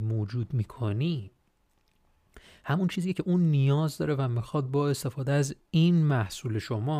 موجود میکنی همون چیزیه که اون نیاز داره و میخواد با استفاده از این محصول شما